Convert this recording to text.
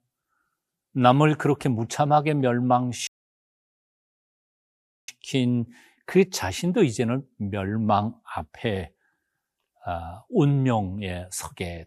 남을 그렇게 무참하게 멸망시킨 그 자신도 이제는 멸망 앞에 아, 운명에 서게